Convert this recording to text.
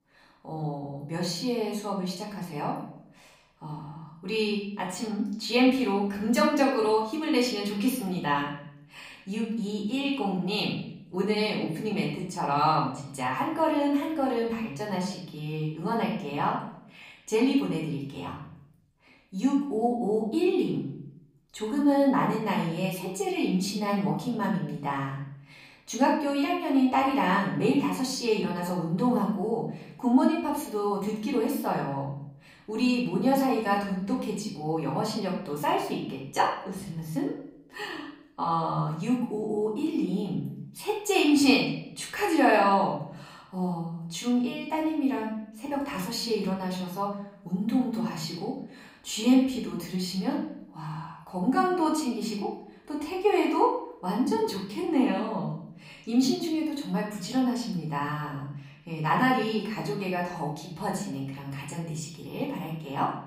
시에 수업을 시작하세요? 어 우리 아침 GMP로 긍정적으로 힘을 내시면 좋겠습니다. 6210님 오늘 오프닝 멘트처럼 진짜 한 걸음 한 걸음 발전하시길 응원할게요. 젤리 보내드릴게요. 6551님. 조금은 많은 나이에 셋째를 임신한 워킹맘입니다. 중학교 1학년인 딸이랑 매일 5시에 일어나서 운동하고 굿모닝 팝스도 듣기로 했어요. 우리 모녀 사이가 돈독해지고 영어 실력도 쌓을 수 있겠죠? 웃음 웃음. 어, 6551님, 셋째 임신 축하드려요. 어 중1 따님이랑 새벽 5시에 일어나셔서 운동도 하시고 GMP도 들으시면 와... 건강도 챙기시고 또 태교에도 완전 좋겠네요. 임신 중에도 정말 부지런하십니다. 예, 나날이 가족애가 더 깊어지는 그런 가정 되시기를 바랄게요.